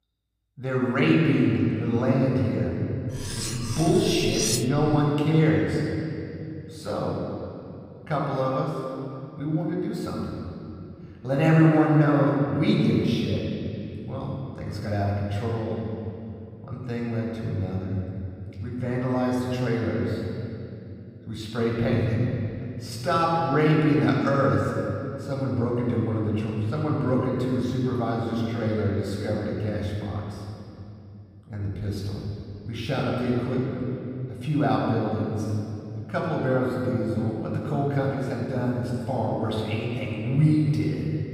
They're raping the land here. It's bullshit and no one cares. So, a couple of us, we wanted to do something. Let everyone know we give a shit. Well, things got out of control. One thing led to another. We vandalized the trailers, we spray painted. Stop raping the earth. Someone broke into one of the tr- someone broke into the supervisor's trailer and discovered a cash box, and the pistol. We shot up the equipment, a few outbuildings, a couple of barrels of diesel. What the coal companies have done is far worse than anything we did.